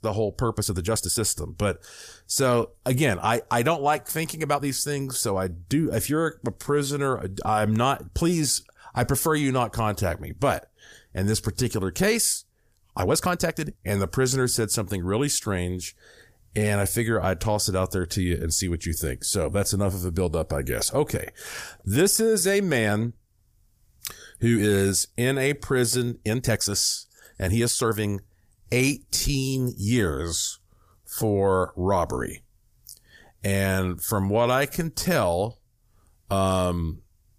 the whole purpose of the justice system. But so again, I, I don't like thinking about these things. So I do, if you're a prisoner, I'm not, please, I prefer you not contact me, but. And this particular case, I was contacted and the prisoner said something really strange. And I figure I'd toss it out there to you and see what you think. So that's enough of a build up, I guess. Okay. This is a man who is in a prison in Texas and he is serving 18 years for robbery. And from what I can tell, um,